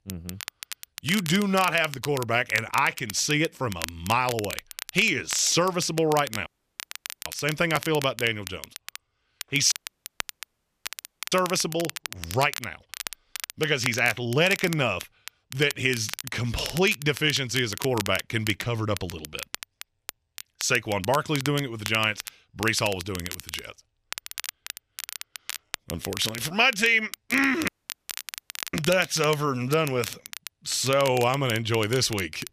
hmm. You do not have the quarterback, and I can see it from a mile away. He is serviceable right now. Same thing I feel about Daniel Jones. He's serviceable right now because he's athletic enough that his complete deficiency as a quarterback can be covered up a little bit. Saquon Barkley's doing it with the Giants, Brees Hall was doing it with the Jets. Unfortunately, for my team, that's over and done with. So I'm going to enjoy this week.